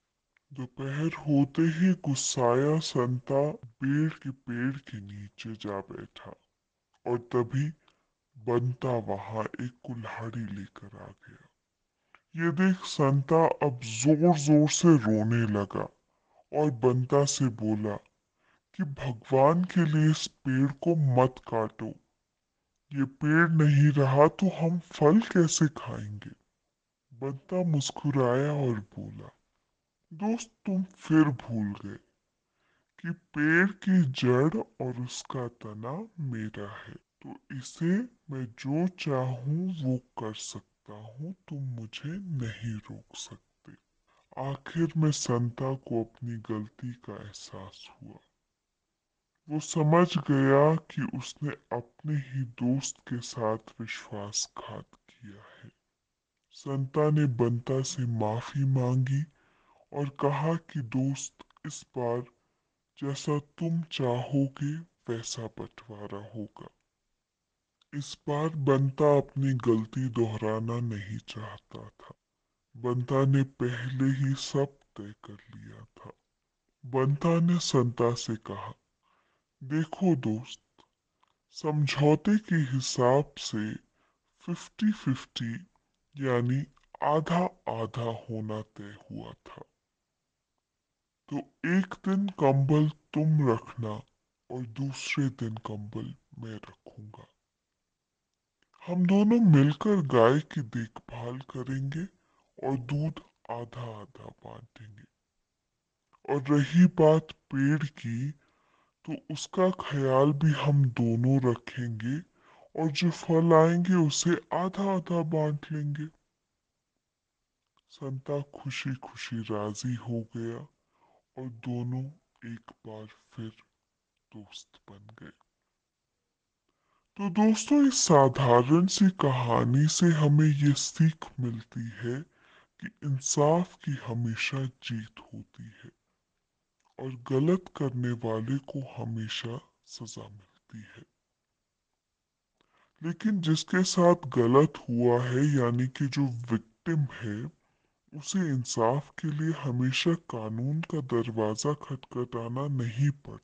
दोपहर होते ही गुस्साया संता बेड़ के पेड़ के नीचे जा बैठा और तभी बनता वहाँ एक कुल्हाड़ी लेकर आ गया ये देख संता अब जोर जोर से रोने लगा और बंता से बोला कि भगवान के लिए इस पेड़ को मत काटो ये पेड़ नहीं रहा तो हम फल कैसे खाएंगे बंता मुस्कुराया और बोला दोस्त तुम फिर भूल गए कि पेड़ की जड़ और उसका तना मेरा है तो इसे मैं जो चाहूँ वो कर सकता हूं तुम मुझे नहीं रोक सकते आखिर में संता को अपनी गलती का एहसास हुआ वो समझ गया कि उसने अपने ही दोस्त के साथ विश्वासघात किया है संता ने बंता से माफी मांगी और कहा कि दोस्त इस बार जैसा तुम चाहोगे वैसा बंटवारा होगा इस बार बंता अपनी गलती दोहराना नहीं चाहता था बंता ने पहले ही सब तय कर लिया था बंता ने संता से कहा देखो दोस्त समझौते के हिसाब से फिफ्टी फिफ्टी यानी आधा आधा होना तय हुआ था तो एक दिन कंबल तुम रखना और दूसरे दिन कंबल मैं रखूंगा हम दोनों मिलकर गाय की देखभाल करेंगे और दूध आधा आधा बांटेंगे और रही बात पेड़ की तो उसका ख्याल भी हम दोनों रखेंगे और जो फल आएंगे उसे आधा आधा बांट लेंगे संता खुशी खुशी राजी हो गया और दोनों एक बार फिर दोस्त बन गए तो दोस्तों इस साधारण सी कहानी से हमें यह सीख मिलती है कि इंसाफ की हमेशा जीत होती है और गलत करने वाले को हमेशा सज़ा मिलती है लेकिन जिसके साथ गलत हुआ है यानी कि जो विक्टिम है उसे इंसाफ के लिए हमेशा कानून का दरवाजा खटखटाना नहीं